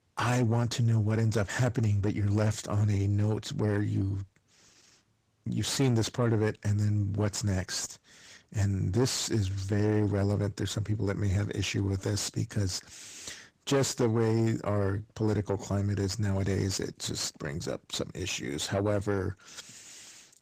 I want to know what ends up happening. But you're left on a note where you you've seen this part of it, and then what's next? And this is very relevant. There's some people that may have issue with this because just the way our political climate is nowadays, it just brings up some issues. However.